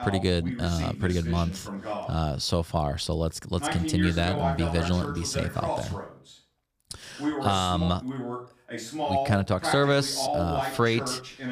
pretty good, uh, pretty good month uh, so far. So let's let's continue that and be vigilant and be safe out there. Um, we kind of talk service, uh, freight.